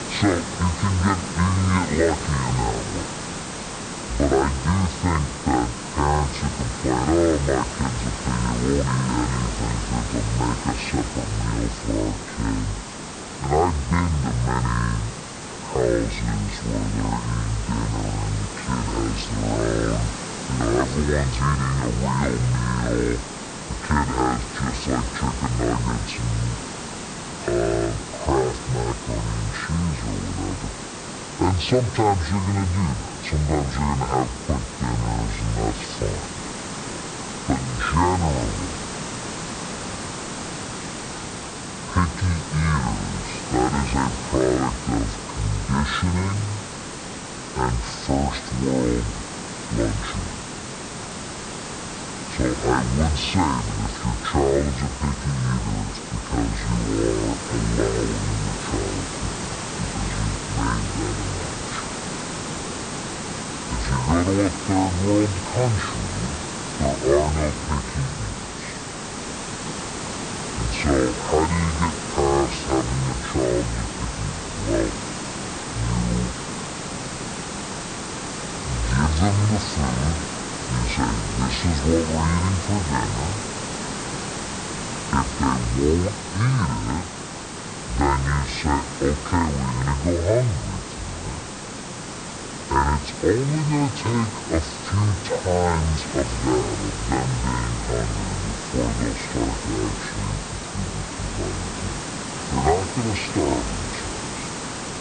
So you can get you can get lucky in that way. But I do think that parents who complain, oh, my kids, a you won't eat anything, so we have to make a separate meal for our kid. And I've been to many houses where they're eating dinner and the kid has their own. You know, everyone's eating a real meal. The kid has just like chicken nuggets and. Of uh, Kraft macaroni and cheese or whatever. And sometimes you're going to do that. Sometimes you're going to have quick dinners and that's fine. But generally, picky eaters, that is a product of conditioning and first world luxury. So I would say that if your child is a picky eater, it's because you are allowing your child to be, because you've made that an option. If you go to a third world country, there are no picky eaters. And so how do you get past having a child as a picky eater? Well, you. Give them the food. You say, This is what we're eating for dinner. If they won't eat it, then you say, Okay, we're well, going to go hungry tonight. And it's only going to take a few times of that, of them being hungry, before they'll start to actually eat the food that's provided to them. They're not going to starve themselves.